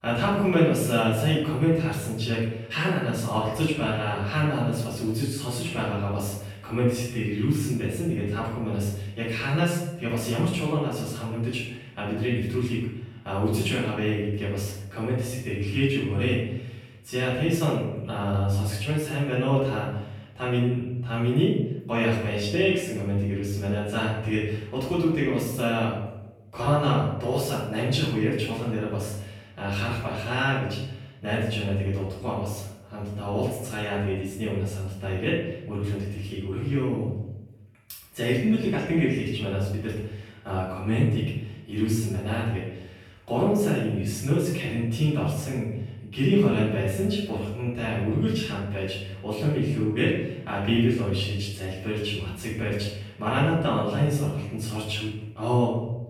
Ға, та бас, а чияг, баага, үзач, байсан, дэгэд, та бүхэн маань бас сайн комент хаарсан чи яг хаанаанаас оролцож байгаа, хаана маанаас бас үзэж сонсож байгаагаа бас комент хийсгээр илүүлсэн байсан. Тэгээд та бүхэн маань бас яг хаанаас тийм бас ямар ч чуулганаас бас хамрагдчих а бидрийн нэвтрүүлгийг үзэж байгаавээ бай, гэдгээ бас комент хийсгээр илгээж өгөөрэй. За Tyson сонсогч маань сайн байна уу? Та тамины гоё та ах байж дээ гэсэн коментиг илүүлсэн байна. За тэгээд удахгуутууд их бас, дэгэ бас гарана дуусаад намжих үеэр чуулган дээрээ бас харах байхаа гэж найдаж байна. Тэгээд удахгүй аа бас хамтдаа уулзацгаая. Тэгээд эзний өмнө хамтдаа ирээд мөргөлөндө тэллийг өргөё. За эрдэн бэлэг алтан гэрлэгч мэнэ бас бидэрт аа коментиг ирүүлсэн байна. Тэгээд 3 сарын өнөөс карантинд орсон гэрийн хойнонд байсан ч бурхантай өргөлж хамт байж улам илүүгээр библийг уншиж, залбирч, мацыг барьж мараната онлайн сургалтанд сурч өо.